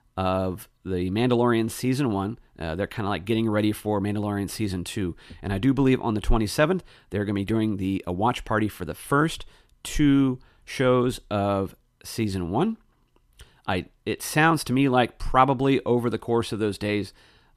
of the Mandalorian season one, uh, they're kind of like getting ready for Mandalorian season two. And I do believe on the 27th, they're gonna be doing the a watch party for the first two shows of season one. I, it sounds to me like probably over the course of those days,